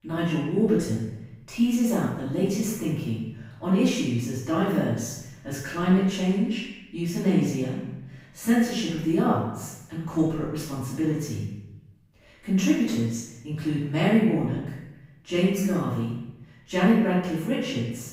Nigel Warburton teases out the latest thinking on issues as diverse as climate change, euthanasia, censorship of the arts, and corporate responsibility. Contributors include Mary Warnock, James Garvey, Janet Radcliffe Richards